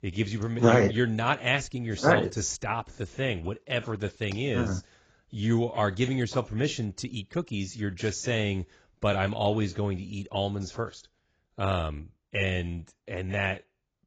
It gives you permission. Right. You're not asking yourself right. to stop the thing, whatever the thing is. Uh-huh. You are giving yourself permission to eat cookies. You're just saying, but I'm always going to eat almonds first. Um, and and that